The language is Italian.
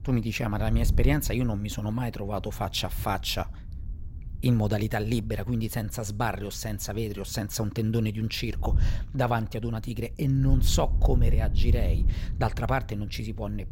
tu mi dici, ma nella mia esperienza io non mi sono mai trovato faccia a faccia. In modalità libera, quindi senza sbarre o senza vetri o senza un tendone di un circo davanti ad una tigre e non so come reagirei. D'altra parte non ci si può